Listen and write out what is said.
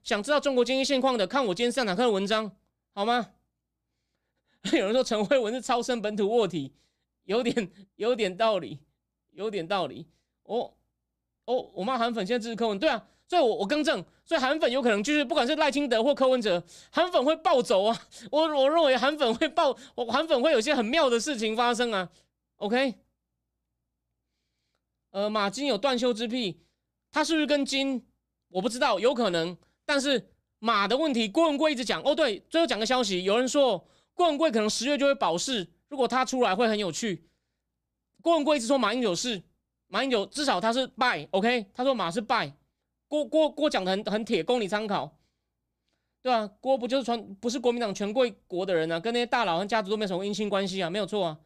想知道中国经济现况的，看我今天上坦看的文章，好吗？有人说陈慧文是超生本土卧底，有点有点道理，有点道理。哦，哦，我骂韩粉，现在支持柯文对啊，所以我我更正，所以韩粉有可能就是不管是赖清德或柯文哲，韩粉会暴走啊！我我认为韩粉会暴，我韩粉会有些很妙的事情发生啊。OK，呃，马金有断袖之癖，他是不是跟金我不知道，有可能，但是马的问题，郭文贵一直讲。哦，对，最后讲个消息，有人说郭文贵可能十月就会保释，如果他出来会很有趣。郭文贵一直说马英有事。马英九至少他是败，OK？他说马是败，郭郭郭讲的很很铁，供你参考，对啊，郭不就是传，不是国民党权贵国的人啊，跟那些大佬跟家族都没什么姻亲关系啊，没有错啊